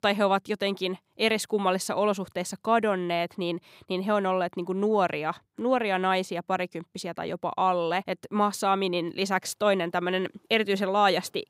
tai he ovat jotenkin eriskummallisissa olosuhteissa kadonneet, niin, niin he on olleet niin kuin nuoria nuoria naisia, parikymppisiä tai jopa alle. Massaamin lisäksi toinen tämmöinen erityisen laajasti